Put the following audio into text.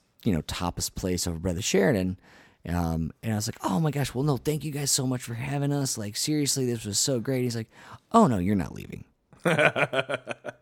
you know toppest place over brother sheridan um, and i was like oh my gosh well no thank you guys so much for having us like seriously this was so great he's like oh no you're not leaving